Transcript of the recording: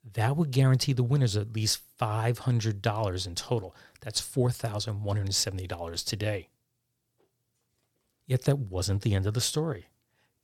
that would guarantee the winners at least $500 in total that's $4170 today yet that wasn't the end of the story